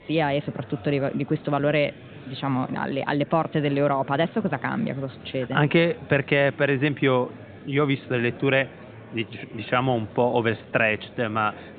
e soprattutto di, di questo valore, diciamo, alle, alle porte dell'Europa. Adesso cosa cambia? Cosa succede? Anche perché, per esempio, io ho visto delle letture. Diciamo un po' overstretched, ma